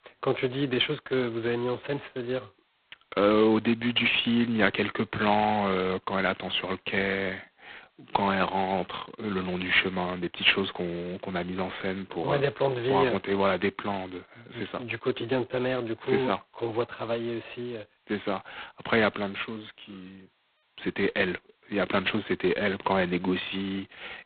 Quand tu dis des choses que vous avez mises en scène, c'est-à-dire. Euh, au début du film, il y a quelques plans euh, quand elle attend sur le quai, quand elle rentre euh, le long du chemin, des petites choses qu'on, qu'on a mises en scène pour, euh, ouais, des plans de vie pour raconter. Euh, voilà, des plans de, c'est du ça. Du quotidien de ta mère, du coup, c'est ça. qu'on voit travailler aussi. C'est ça. Après, il y a plein de choses qui, c'était elle. Il y a plein de choses, c'était elle quand elle négocie